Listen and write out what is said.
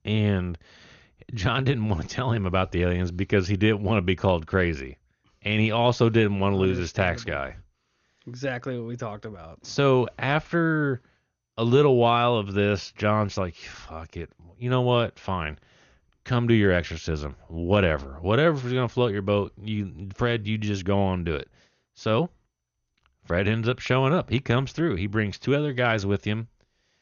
and john didn't want to tell him about the aliens because he didn't want to be called crazy and he also didn't want to lose his tax guy exactly what we talked about so after a little while of this john's like fuck it you know what fine come do your exorcism whatever whatever's gonna float your boat you fred you just go on and do it so fred ends up showing up he comes through he brings two other guys with him